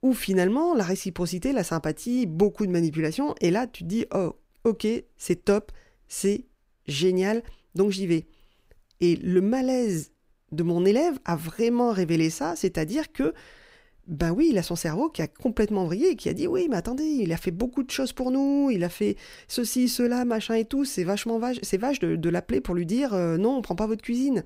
où finalement, la réciprocité, la sympathie, beaucoup de manipulation, et là, tu te dis « Oh, ok, c'est top, c'est génial, donc j'y vais. » Et le malaise de mon élève a vraiment révélé ça, c'est-à-dire que, ben oui, il a son cerveau qui a complètement brillé, qui a dit « Oui, mais attendez, il a fait beaucoup de choses pour nous, il a fait ceci, cela, machin et tout, c'est vachement vache, c'est vache de, de l'appeler pour lui dire euh, « Non, on ne prend pas votre cuisine.